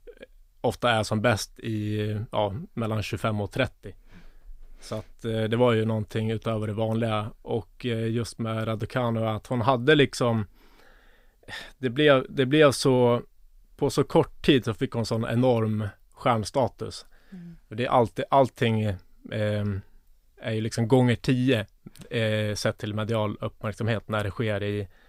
ofta är som bäst i ja, mellan 25 och 30. Så att eh, det var ju någonting utöver det vanliga och eh, just med Raducanu, att hon hade liksom det blev, det blev så På så kort tid så fick hon sån enorm stjärnstatus. Mm. Och det är alltid allting eh, Är ju liksom gånger tio eh, Sett till medial uppmärksamhet när det sker i